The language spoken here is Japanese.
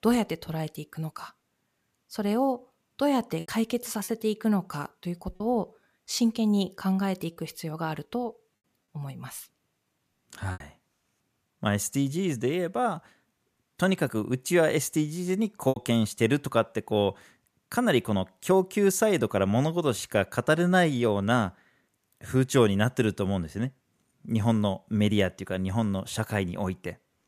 どうやって捉えていくのかそれをどうやって解決させていくのかということを真剣に考えていく必要があると思います。はいまあ、SDGs で言えばとにかくうちは SDGs に貢献してるとかってこうかなりこの供給サイドから物事しか語れないような風潮になってると思うんですね日本のメディアっていうか日本の社会において